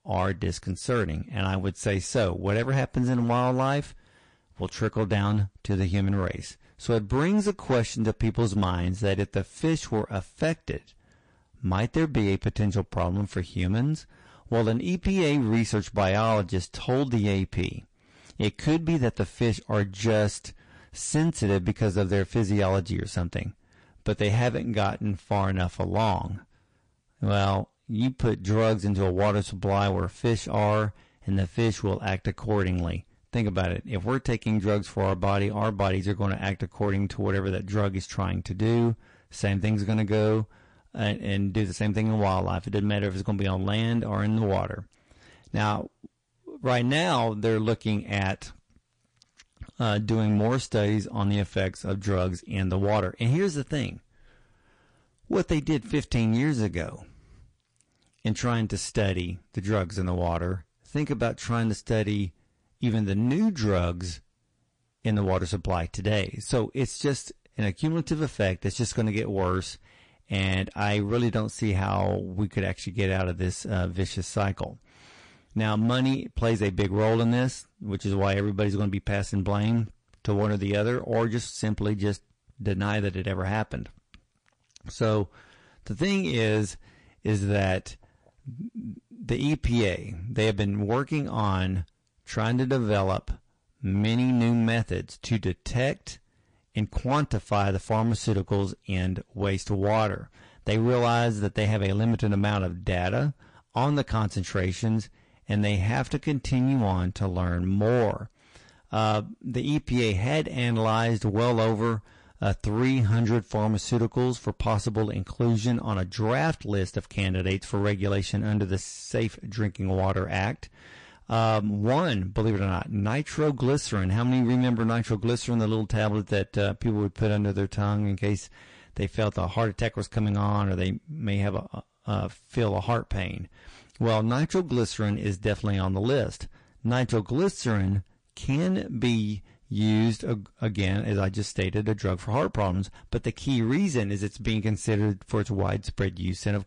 are disconcerting. And I would say so. Whatever happens in wildlife will trickle down to the human race. So it brings a question to people's minds that if the fish were affected, might there be a potential problem for humans? Well, an EPA research biologist told the AP, it could be that the fish are just sensitive because of their physiology or something, but they haven't gotten far enough along. Well, you put drugs into a water supply where fish are, and the fish will act accordingly. Think about it. If we're taking drugs for our body, our bodies are going to act according to whatever that drug is trying to do. Same thing's going to go. And do the same thing in wildlife. It didn't matter if it's going to be on land or in the water. Now, right now, they're looking at uh, doing more studies on the effects of drugs in the water. And here's the thing what they did 15 years ago in trying to study the drugs in the water, think about trying to study even the new drugs in the water supply today. So it's just an accumulative effect that's just going to get worse and i really don't see how we could actually get out of this uh, vicious cycle now money plays a big role in this which is why everybody's going to be passing blame to one or the other or just simply just deny that it ever happened so the thing is is that the EPA they have been working on trying to develop many new methods to detect and quantify the pharmaceuticals and wastewater. They realize that they have a limited amount of data on the concentrations and they have to continue on to learn more. Uh, the EPA had analyzed well over uh, 300 pharmaceuticals for possible inclusion on a draft list of candidates for regulation under the Safe Drinking Water Act. Um, one, believe it or not, nitroglycerin. How many remember nitroglycerin, the little tablet that uh, people would put under their tongue in case they felt a heart attack was coming on, or they may have a, a feel a heart pain? Well, nitroglycerin is definitely on the list. Nitroglycerin can be used again, as I just stated, a drug for heart problems. But the key reason is it's being considered for its widespread use, and of